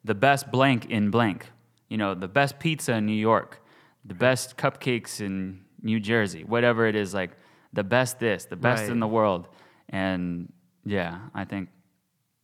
the best blank in blank. You know, the best pizza in New York, the best cupcakes in New Jersey, whatever it is, like the best this, the best right. in the world. And yeah, I think